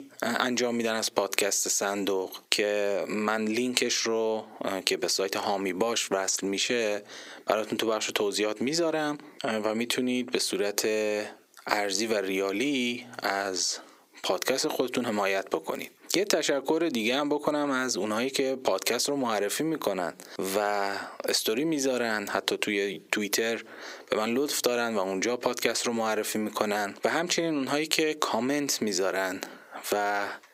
انجام میدن از پادکست صندوق که من لینکش رو که به سایت هامی باش وصل میشه براتون تو بخش توضیحات میذارم و میتونید به صورت ارزی و ریالی از پادکست خودتون حمایت بکنید یه تشکر دیگه هم بکنم از اونهایی که پادکست رو معرفی میکنن و استوری میذارن حتی توی توییتر به من لطف دارن و اونجا پادکست رو معرفی میکنن و همچنین اونهایی که کامنت میذارن و